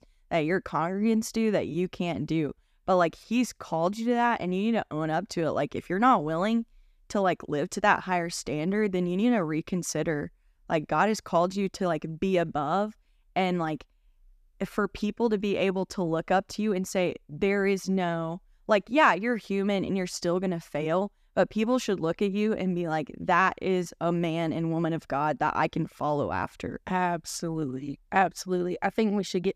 that your congregants do that you can't do but like he's called you to that and you need to own up to it like if you're not willing to like live to that higher standard then you need to reconsider like god has called you to like be above and like for people to be able to look up to you and say there is no like yeah you're human and you're still gonna fail but people should look at you and be like that is a man and woman of god that i can follow after absolutely absolutely i think we should